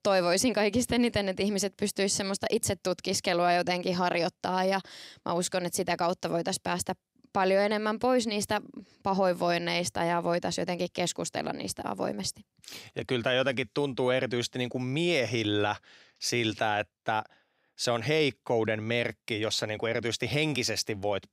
toivoisin kaikisten, että ihmiset pystyisivät sellaista itsetutkiskelua jotenkin harjoittamaan ja mä uskon, että sitä kautta voitaisiin päästä paljon enemmän pois niistä pahoinvoinneista ja voitaisiin jotenkin keskustella niistä avoimesti. Ja kyllä tämä jotenkin tuntuu erityisesti niin kuin miehillä siltä, että... Se on heikkouden merkki, jossa niinku erityisesti henkisesti voit